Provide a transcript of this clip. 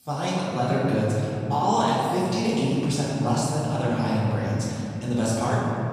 fine leather goods, all at 50 to 80% less than other high-end brands. And the best part?